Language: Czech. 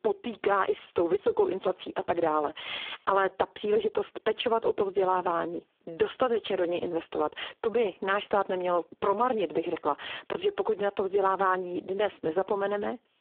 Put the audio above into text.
potýká i s tou vysokou inflací a tak dále. Ale ta příležitost pečovat o to vzdělávání, dostatečně do něj investovat, to by náš stát neměl promarnit, bych řekla, protože pokud na to vzdělávání dnes nezapomeneme,